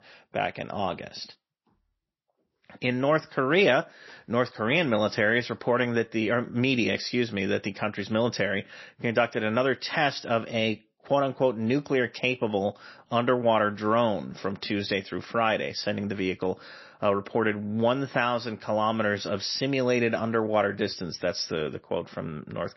back in August In North Korea North Korean military is reporting that the media excuse me that the country's military conducted another test of a quote unquote nuclear capable underwater drone from Tuesday through Friday, sending the vehicle uh, reported one thousand kilometers of simulated underwater distance. That's the, the quote from North